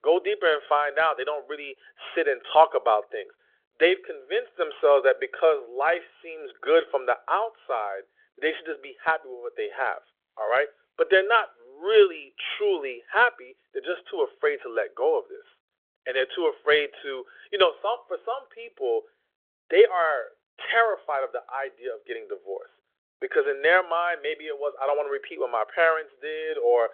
Go deeper and find out they don't really sit and talk about things. They've convinced themselves that because life seems good from the outside, they should just be happy with what they have. All right. But they're not really truly happy. They're just too afraid to let go of this. And they're too afraid to, you know, some for some people, they are terrified of the idea of getting divorced because in their mind maybe it was I don't want to repeat what my parents did or